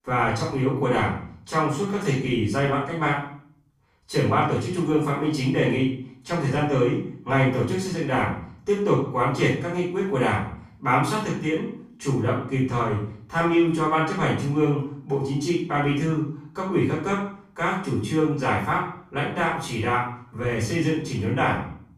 và trọng yếu của Đảng trong suốt các thời kỳ giai đoạn cách mạng. Trưởng ban Tổ chức Trung ương Phạm Minh Chính đề nghị trong thời gian tới, ngành tổ chức xây dựng Đảng tiếp tục quán triệt các nghị quyết của Đảng, bám sát thực tiễn chủ động kịp thời tham mưu cho ban chấp hành trung ương, bộ chính trị, ban bí thư, cấp ủy các cấp, các chủ trương giải pháp lãnh đạo chỉ đạo về xây dựng chỉnh đốn đảng.